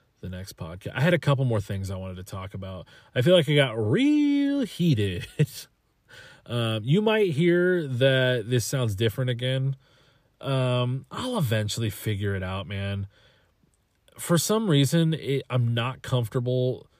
the next podcast i had a couple more things i wanted to talk about i feel like i got real heated Um, you might hear that this sounds different again. Um, I'll eventually figure it out, man. For some reason, it, I'm not comfortable